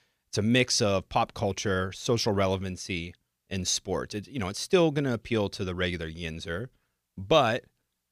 it's a mix of pop culture, social relevancy, and sports. You know, it's still going to appeal to the regular yinzer, but